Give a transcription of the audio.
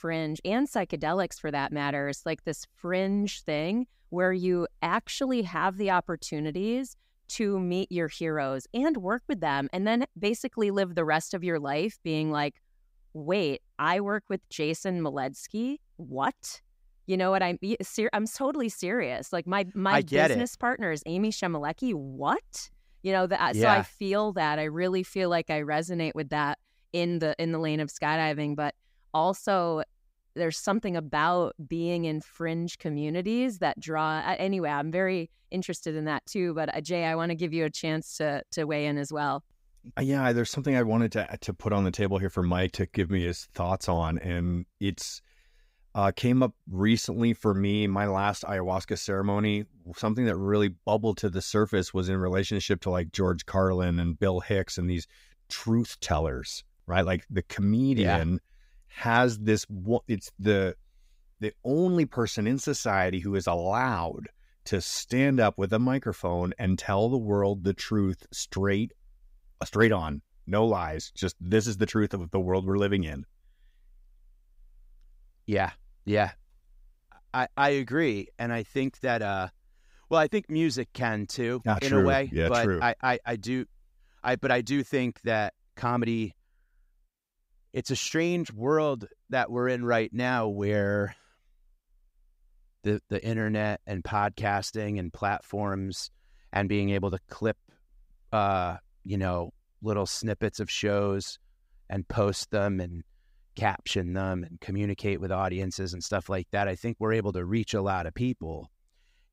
and psychedelics for that matter. It's like this fringe thing where you actually have the opportunities to meet your heroes and work with them and then basically live the rest of your life being like, wait, I work with Jason Maledsky? What? You know what I'm? I'm totally serious. Like my my business it. partner is Amy Shemalecki. What you know that? Yeah. So I feel that I really feel like I resonate with that in the in the lane of skydiving. But also, there's something about being in fringe communities that draw. Uh, anyway, I'm very interested in that too. But uh, Jay, I want to give you a chance to to weigh in as well. Uh, yeah, there's something I wanted to to put on the table here for Mike to give me his thoughts on, and it's uh came up recently for me my last ayahuasca ceremony something that really bubbled to the surface was in relationship to like George Carlin and Bill Hicks and these truth tellers right like the comedian yeah. has this it's the the only person in society who is allowed to stand up with a microphone and tell the world the truth straight straight on no lies just this is the truth of the world we're living in yeah yeah I, I agree and i think that uh well i think music can too Not true. in a way yeah, but true. I, I i do i but i do think that comedy it's a strange world that we're in right now where the, the internet and podcasting and platforms and being able to clip uh you know little snippets of shows and post them and Caption them and communicate with audiences and stuff like that. I think we're able to reach a lot of people.